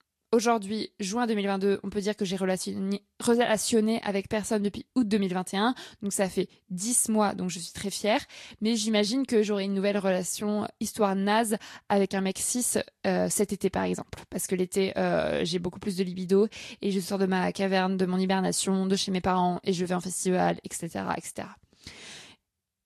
Aujourd'hui, juin 2022, on peut dire que j'ai relationné, relationné avec personne depuis août 2021. Donc, ça fait 10 mois, donc je suis très fière. Mais j'imagine que j'aurai une nouvelle relation histoire naze avec un mec 6 euh, cet été, par exemple. Parce que l'été, euh, j'ai beaucoup plus de libido et je sors de ma caverne, de mon hibernation, de chez mes parents et je vais en festival, etc., etc. À,